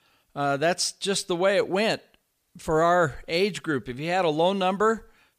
Uh, that's just the way it went for our age group. If you had a low number,